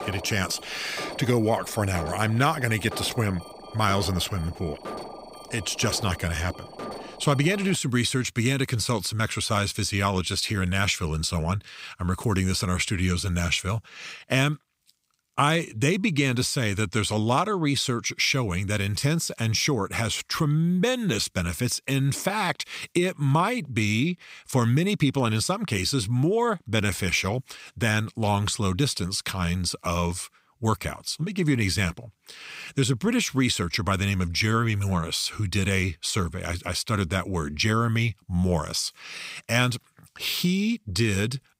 get a chance to go walk for an hour. I'm not going to get to swim miles in the swimming pool. It's just not going to happen. So I began to do some research, began to consult some exercise physiologists here in Nashville and so on. I'm recording this in our studios in Nashville. And I, they began to say that there's a lot of research showing that intense and short has tremendous benefits in fact it might be for many people and in some cases more beneficial than long slow distance kinds of workouts let me give you an example there's a british researcher by the name of jeremy morris who did a survey i, I started that word jeremy morris and he did